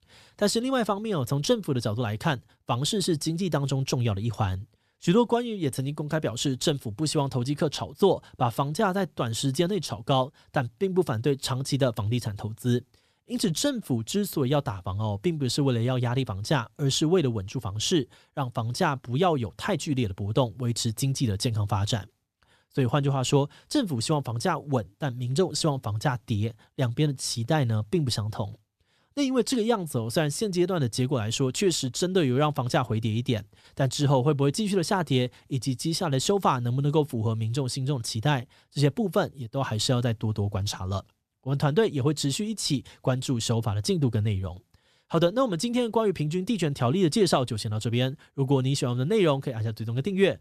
。但是另外一方面哦，从政府的角度来看，房市是经济当中重要的一环。许多官员也曾经公开表示，政府不希望投机客炒作，把房价在短时间内炒高，但并不反对长期的房地产投资。因此，政府之所以要打房哦，并不是为了要压力房价，而是为了稳住房市，让房价不要有太剧烈的波动，维持经济的健康发展。所以，换句话说，政府希望房价稳，但民众希望房价跌，两边的期待呢并不相同。那因为这个样子哦，虽然现阶段的结果来说，确实真的有让房价回跌一点，但之后会不会继续的下跌，以及接下来修法能不能够符合民众心中的期待，这些部分也都还是要再多多观察了。我们团队也会持续一起关注手法的进度跟内容。好的，那我们今天关于《平均地权条例》的介绍就先到这边。如果你喜欢我们的内容，可以按下最终的订阅